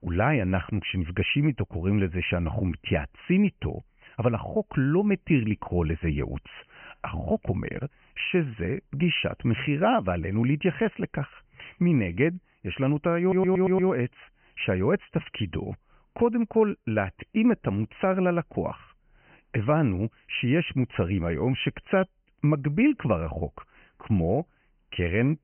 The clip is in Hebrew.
אולי אנחנו כשנפגשים איתו קוראים לזה שאנחנו מתייעצים איתו, אבל החוק לא מתיר לקרוא לזה ייעוץ. החוק אומר שזה פגישת מכירה ועלינו להתייחס לכך. מנגד, יש לנו את היועץ, שהיועץ תפקידו קודם כל להתאים את המוצר ללקוח. הבנו שיש מוצרים היום שקצת מגביל כבר החוק, כמו קרן